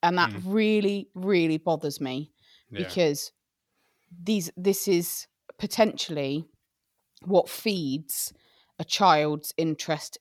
and that mm. really really bothers me yeah. because these, this is potentially what feeds a child's interest